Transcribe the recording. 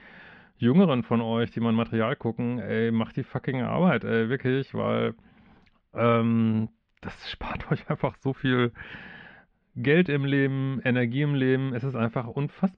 Jüngeren von euch, die mein Material gucken, ey, macht die fucking Arbeit, ey, wirklich, weil ähm, das spart euch einfach so viel. Geld im Leben, Energie im Leben, es ist einfach